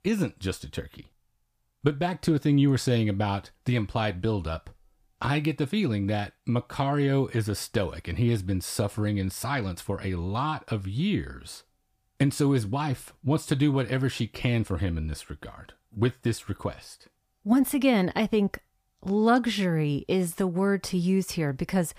isn't just a turkey but back to a thing you were saying about the implied build up i get the feeling that macario is a stoic and he has been suffering in silence for a lot of years and so his wife wants to do whatever she can for him in this regard with this request once again i think luxury is the word to use here because